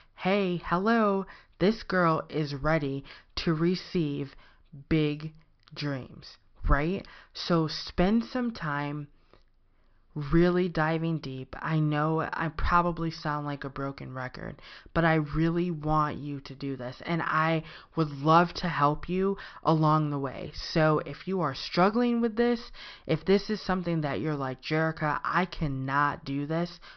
hey, hello, this girl is ready to receive big dreams, right? So spend some time really diving deep. I know I probably sound like a broken record, but I really want you to do this and I would love to help you along the way. So if you are struggling with this, if this is something that you're like, Jerica, I cannot do this,